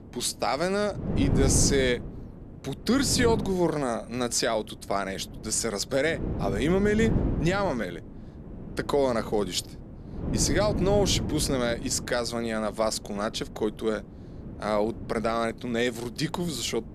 поставена и да се потърси отговор на, на цялото това нещо. Да се разбере, а да имаме ли, нямаме ли такова находище. И сега отново ще пуснем изказвания на Вас Начев, който е а, от предаването на Евродиков, защото